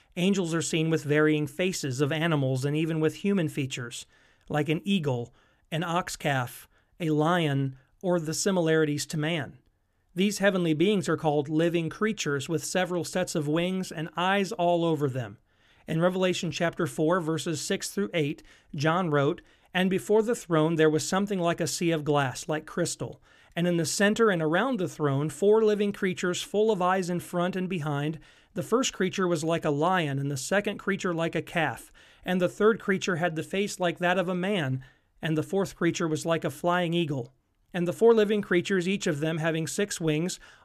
angels are seen with varying faces of animals and even with human features, like an eagle, an ox calf, a lion, or the similarities to man. these heavenly beings are called living creatures with several sets of wings and eyes all over them. in revelation chapter 4 verses 6 through 8, john wrote, "and before the throne there was something like a sea of glass, like crystal. And in the center and around the throne, four living creatures full of eyes in front and behind. The first creature was like a lion, and the second creature like a calf. And the third creature had the face like that of a man, and the fourth creature was like a flying eagle. And the four living creatures, each of them having six wings,